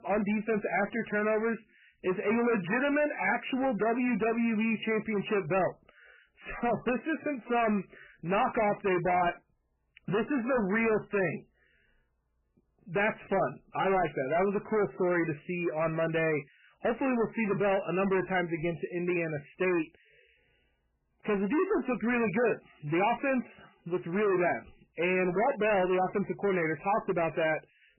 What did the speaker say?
on defense after turnovers is a legitimate, actual WWE championship belt. So this isn't some knockoff they bought. This is the real thing. That's fun. I like that. That was a cool story to see on Monday. Hopefully, we'll see the belt a number of times again to Indiana State because the defense looked really good. The offense looked really bad. And Walt Bell, the offensive coordinator, talked about that